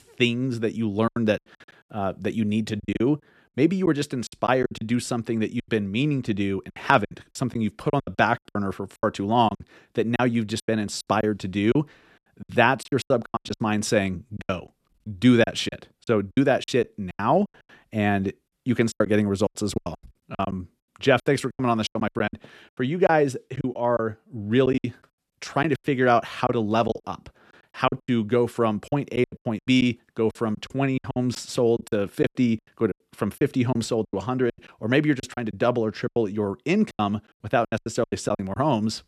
things that you learned that uh, that you need to do. Maybe you were just inspired to do something that you've been meaning to do and haven't something you've put on the back burner for far too long that now you've just been inspired to do. That's your subconscious mind saying, go, do that shit So do that shit now and you can start getting results as well. Um, Jeff, thanks for coming on the show, my friend. For you guys who are really trying to figure out how to level up, how to go from point A to point B, go from 20 homes sold to 50, go to, from 50 homes sold to 100, or maybe you're just trying to double or triple your income without necessarily selling more homes,